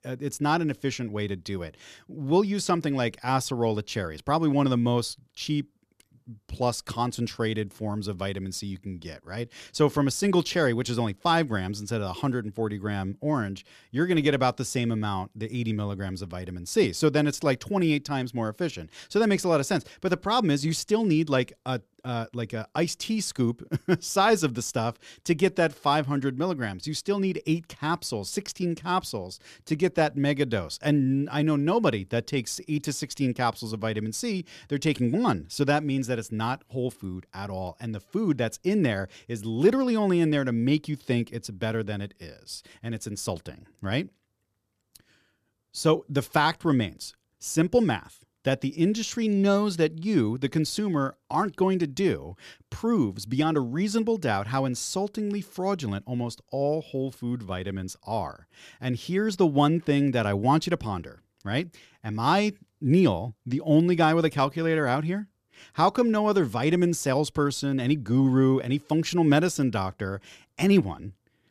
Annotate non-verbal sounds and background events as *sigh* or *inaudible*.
It's not an efficient way to do it. We'll use something like acerola cherries, probably one of the most cheap. Plus concentrated forms of vitamin C you can get, right? So from a single cherry, which is only five grams instead of 140 gram orange, you're going to get about the same amount, the 80 milligrams of vitamin C. So then it's like 28 times more efficient. So that makes a lot of sense. But the problem is you still need like a uh, like a iced tea scoop *laughs* size of the stuff to get that 500 milligrams. You still need eight capsules, 16 capsules to get that mega dose. And I know nobody that takes eight to 16 capsules of vitamin C. They're taking one, so that means that it's not whole food at all. And the food that's in there is literally only in there to make you think it's better than it is, and it's insulting, right? So the fact remains: simple math. That the industry knows that you, the consumer, aren't going to do proves beyond a reasonable doubt how insultingly fraudulent almost all whole food vitamins are. And here's the one thing that I want you to ponder, right? Am I, Neil, the only guy with a calculator out here? How come no other vitamin salesperson, any guru, any functional medicine doctor, anyone